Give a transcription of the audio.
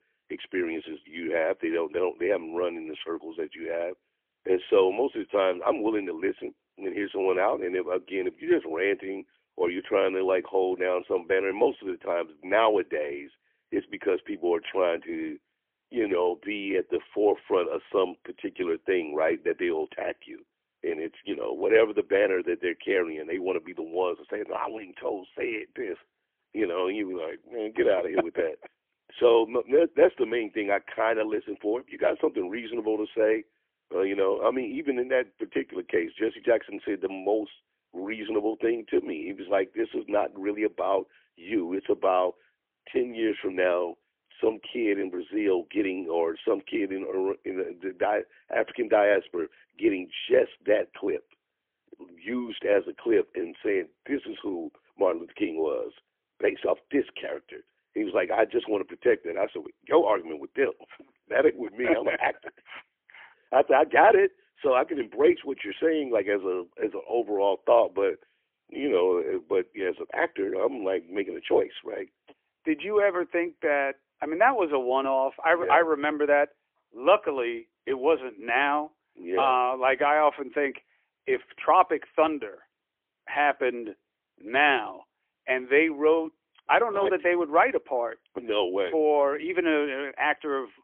experiences you have. they don't they don't they haven't run in the circles that you have. And so, most of the time, I'm willing to listen and hear someone out. And if again, if you're just ranting or you're trying to like hold down some banner, and most of the times nowadays, it's because people are trying to, you know, be at the forefront of some particular thing, right? That they'll attack you. And it's, you know, whatever the banner that they're carrying, they want to be the ones to say, no, I went not told, say it this, you know, you be like, man, get out of here with that. so, that, that's the main thing I kind of listen for. If you got something reasonable to say, uh, you know, I mean, even in that particular case, Jesse Jackson said the most reasonable thing to me. He was like, This is not really about you. It's about 10 years from now, some kid in Brazil getting, or some kid in, in the, in the di- African diaspora getting just that clip used as a clip and saying, This is who Martin Luther King was based off this character. And he was like, I just want to protect that. I said, well, Your argument with them, that ain't with me. I'm an actor. I, th- I got it so I can embrace what you're saying like as a as an overall thought but you know but yeah, as an actor I'm like making a choice right did you ever think that I mean that was a one-off I, re- yeah. I remember that luckily it wasn't now yeah uh, like I often think if Tropic Thunder happened now and they wrote I don't what? know that they would write a part no way for even a, an actor of